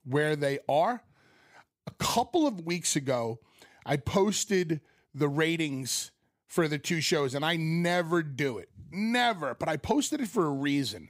where they are. A couple of weeks ago, I posted the ratings for the two shows and i never do it never but i posted it for a reason